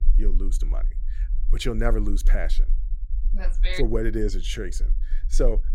you'll lose the money, but you'll never lose passion That's very- for what it is you're chasing. So